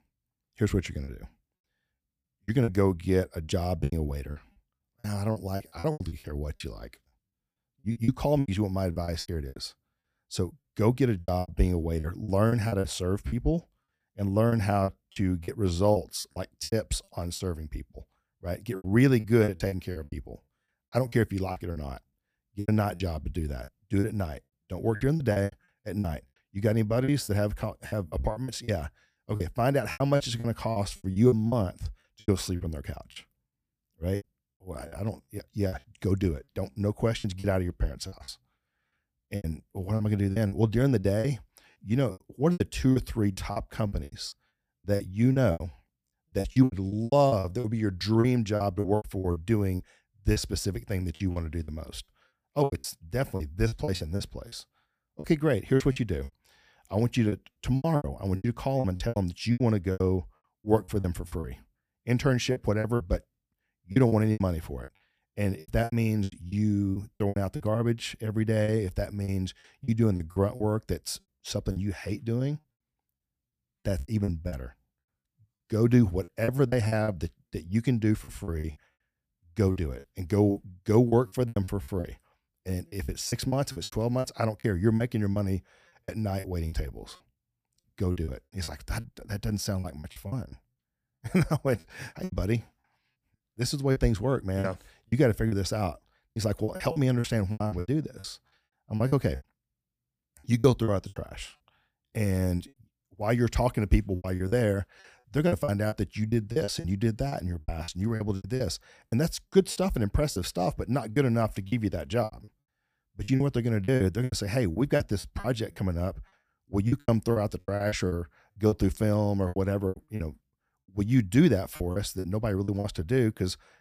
Here's what you're gonna do. You're gonna go get a job being a waiter. Man, I don't like. I don't really care what you like. You you call me because you want my advice. Here it is. So go get a job being a waiter. Learn how to serve people, and learn how to get results. Like tips on serving people. Right. Get really good at taking care of people. I don't care if you like it or not. Get a night job to do that. Do it at night. Don't work during the day. At night, you got any buddies that have co- have apartments? Yeah, okay. Find out how much it's going to cost for you a month to go sleep on their couch, right? Well, I, I don't. Yeah, yeah, go do it. Don't. No questions. Get out of your parents' house. And well, what am I going to do then? Well, during the day, you know, what are the two or three top companies that you know that you would love that would be your dream job to work for doing this specific thing that you want to do the most? Oh, it's definitely this place and this place. Okay, great. Here's what you do. I want you to, tomorrow, I want you to call them and tell them that you want to go work for them for free, internship, whatever, but you don't want any money for it. And if that means you throwing out the garbage every day, if that means you doing the grunt work that's something you hate doing, that's even better. Go do whatever they have that, that you can do for free, go do it and go, go work for them for free. And if it's six months, if it's 12 months, I don't care. You're making your money at night waiting tables. Go do it. He's like, that, that doesn't sound like much fun. And I went, hey, buddy, this is the way things work, man. Yeah. You got to figure this out. He's like, well, help me understand why I would do this. I'm like, okay, you go throw out the trash. And while you're talking to people, while you're there, they're going to find out that you did this and you did that in your past and you were able to do this. And that's good stuff and impressive stuff, but not good enough to give you that job. But you know what they're gonna do? They're gonna say, hey, we've got this project coming up. Will you come throw out the trash or go through film or whatever? You know, will you do that for us that nobody really wants to do because